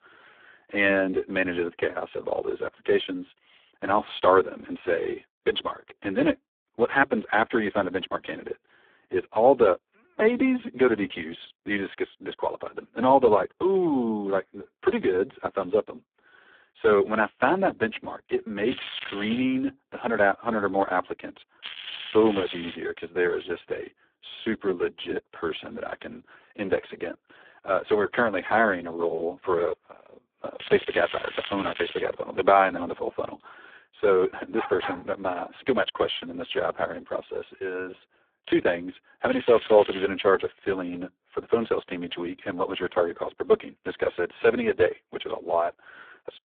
And it manages the chaos of all those applications. And I'll star them and say benchmark. And then it, what happens after you find a benchmark candidate is all the maybes go to DQs. You just disqualify them. And all the like, ooh, like pretty goods, I thumbs up them. So when I find that benchmark, it makes screening the 100 or more applicants so much easier because there is just a super legit person that i can index again uh, so we're currently hiring a role for a, a, a facebook ad buyer to own our facebook ad funnel they buy and they own the full funnel so this person that my skill match question in this job hiring process is two things how many sales calls have you been in charge of filling for the phone sales team each week and what was your target cost per booking this guy said 70 a day which is a lot that's